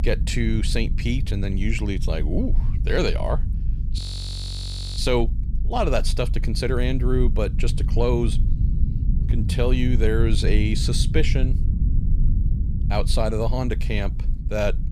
Get to St. Pete and then usually it's like, "Ooh, there they are." So, a lot of that stuff to consider, Andrew, but just to close, I can tell you there's a suspicion outside of the Honda camp that